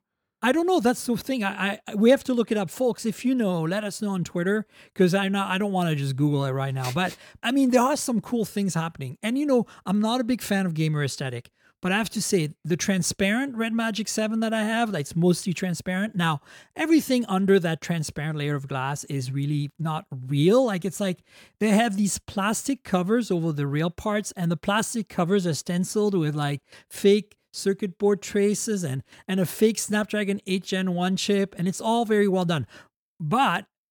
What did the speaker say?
I don't know. That's the thing. I, I We have to look it up, folks. If you know, let us know on Twitter, because I I don't want to just Google it right now. But I mean, there are some cool things happening. And you know, I'm not a big fan of gamer aesthetic, but I have to say, the transparent Red Magic 7 that I have, like, it's mostly transparent. Now, everything under that transparent layer of glass is really not real. Like, it's like they have these plastic covers over the real parts, and the plastic covers are stenciled with like fake. Circuit board traces and and a fake snapdragon hn1 chip, and it's all very well done, but